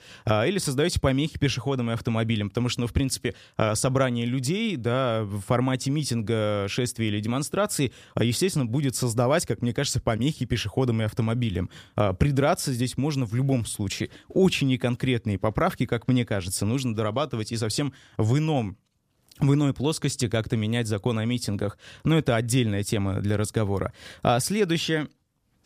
Или создаете помехи пешеходам и автомобилям. Потому что, ну, в принципе, собрание людей да, в формате митинга, шествия или демонстрации, естественно, будет создавать, как мне кажется, помехи пешеходам и автомобилям. Придраться здесь можно в любом случае. Очень неконкретные поправки, как мне кажется, нужно дорабатывать и совсем в ином в иной плоскости как-то менять закон о митингах. Но это отдельная тема для разговора. следующее